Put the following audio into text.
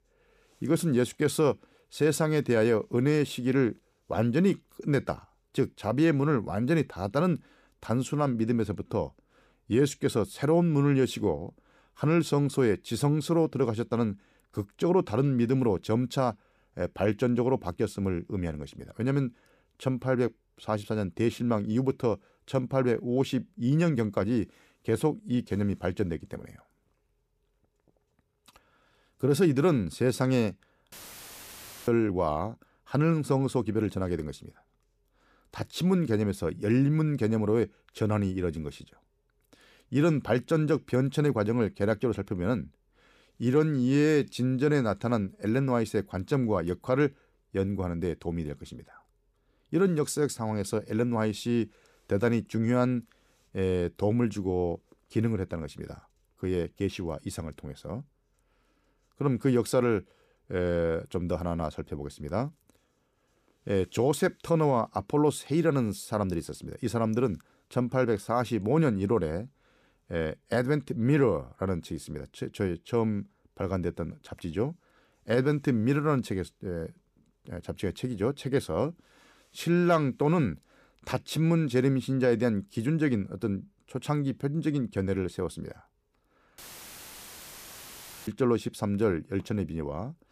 이것은 예수께서 세상에 대하여 은혜의 시기를 완전히 끝냈다. 즉 자비의 문을 완전히 닫았다는 단순한 믿음에서부터 예수께서 새로운 문을 여시고 하늘 성소에 지성소로 들어가셨다는 극적으로 다른 믿음으로 점차 발전적으로 바뀌었음을 의미하는 것입니다. 왜냐하면 1844년 대실망 이후부터 1852년경까지 계속 이 개념이 발전되기 때문에요. 그래서 이들은 세상에 기별과 하늘 성소 기별을 전하게 된 것입니다. 닫치문 개념에서 열린문 개념으로의 전환이 이뤄진 것이죠. 이런 발전적 변천의 과정을 개략적으로 살펴보면 이런 이해의 진전에 나타난 엘런 와이스의 관점과 역할을 연구하는 데 도움이 될 것입니다. 이런 역사적 상황에서 엘런 와이스이 대단히 중요한 도움을 주고 기능을 했다는 것입니다. 그의 게시와 이상을 통해서. 그럼 그 역사를 좀더 하나하나 살펴보겠습니다. 에, 조셉 터너와 아폴로 스헤이라는 사람들이 있었습니다. 이 사람들은 1845년 1월에 에, 드벤트 미러라는 책이 있습니다. 처, 저의 처음 발간됐던 잡지죠. 에드벤트 미러라는 책에 잡지가 책이죠. 책에서 신랑 또는 다친문 재림신자에 대한 기준적인 어떤 초창기 표준적인 견해를 세웠습니다. 1절로 13절 열천의 비녀와